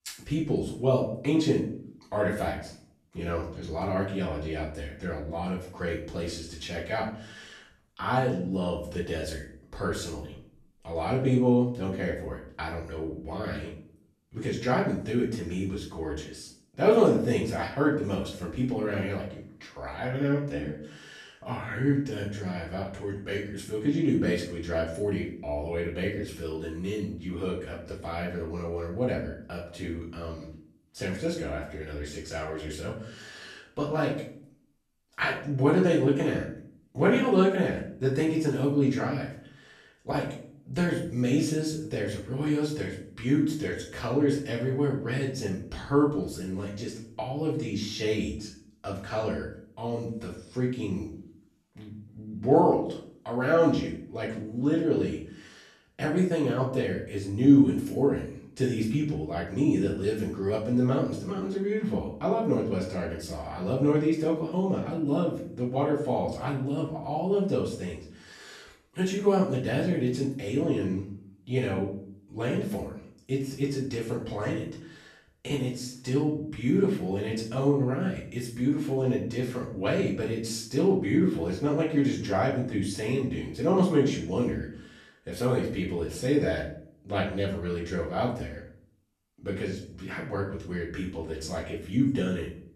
peoples well ancient artifacts you know there's a lot of archaeology out there there are a lot of great places to check out i love the desert personally a lot of people don't care for it. I don't know why, because driving through it to me was gorgeous. That was one of the things I heard the most from people around here, like you driving out there. I heard that drive out towards Bakersfield, because you do basically drive 40 all the way to Bakersfield, and then you hook up the five or the 101 or whatever up to um, San Francisco after another six hours or so. But like, I what are they looking at? What are y'all looking at that think it's an ugly drive? Like. There's mesas, there's arroyos, there's buttes, there's colors everywhere reds and purples, and like just all of these shades of color on the freaking world around you. Like, literally, everything out there is new and foreign to these people like me that live and grew up in the mountains. The mountains are beautiful. I love Northwest Arkansas, I love Northeast Oklahoma, I love the waterfalls, I love all of those things. But you go out in the desert, it's an alien, you know, landform. It's it's a different planet. And it's still beautiful in its own right. It's beautiful in a different way, but it's still beautiful. It's not like you're just driving through sand dunes. It almost makes you wonder if some of these people that say that like never really drove out there. Because I work with weird people that's like if you've done it,